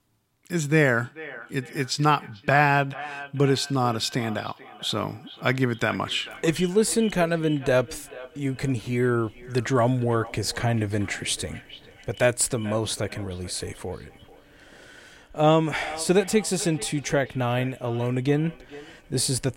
it's there. It, it's not bad, but it's not a standout. So I give it that much. If you listen kind of in depth. You can hear the drum work is kind of interesting, but that's the most I can really say for it. Um, so, that takes us into track nine Alone Again. This is the